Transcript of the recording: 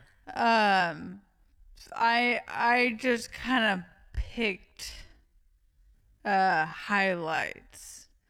so I I just kind of picked uh, highlights.